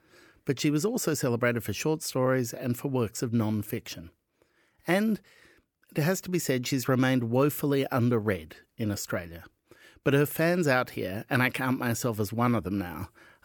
But she was also celebrated for short stories and for works of non fiction. And it has to be said, she's remained woefully under read in Australia. But her fans out here, and I count myself as one of them now,